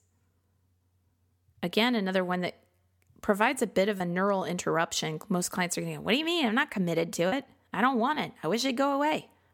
Again, another one that provides a bit of a neural interruption. Most clients are going, to go, What do you mean? I'm not committed to it. I don't want it. I wish it'd go away.